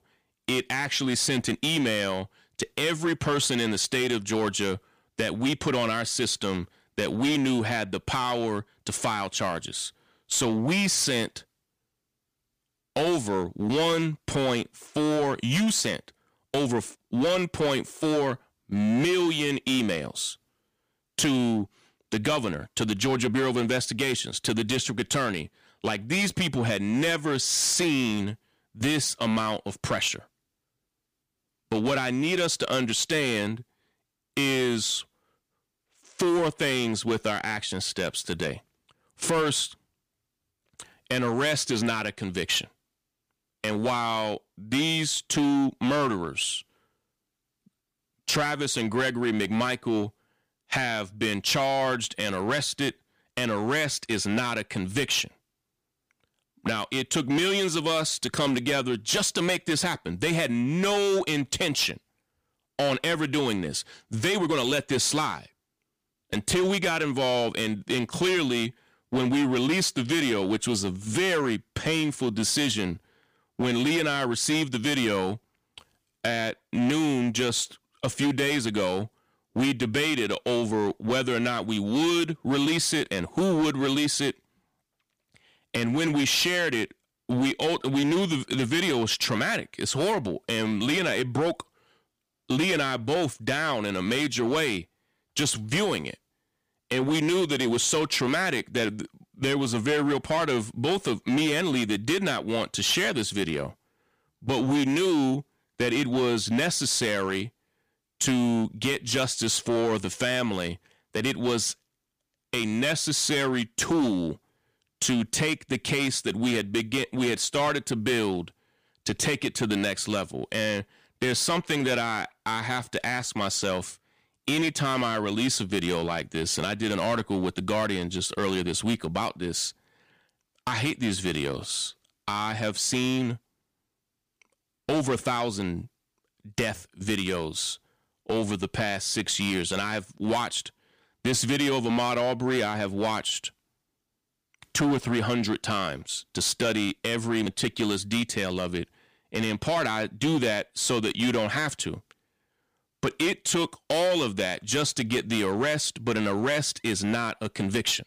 it actually sent an email to every person in the state of georgia that we put on our system that we knew had the power to file charges so we sent over 1.4 you sent over 1.4 million emails to the governor to the Georgia Bureau of Investigations to the district attorney like these people had never seen this amount of pressure but what i need us to understand is four things with our action steps today first an arrest is not a conviction and while these two murderers Travis and Gregory McMichael have been charged and arrested an arrest is not a conviction now it took millions of us to come together just to make this happen they had no intention on ever doing this they were going to let this slide until we got involved, and then clearly, when we released the video, which was a very painful decision, when Lee and I received the video at noon just a few days ago, we debated over whether or not we would release it and who would release it. And when we shared it, we, we knew the, the video was traumatic, it's horrible. And Lee and I, it broke Lee and I both down in a major way just viewing it and we knew that it was so traumatic that there was a very real part of both of me and Lee that did not want to share this video but we knew that it was necessary to get justice for the family that it was a necessary tool to take the case that we had begin we had started to build to take it to the next level and there's something that I I have to ask myself anytime i release a video like this and i did an article with the guardian just earlier this week about this i hate these videos i have seen over a thousand death videos over the past six years and i've watched this video of ahmad aubrey i have watched two or three hundred times to study every meticulous detail of it and in part i do that so that you don't have to but it took all of that just to get the arrest, but an arrest is not a conviction.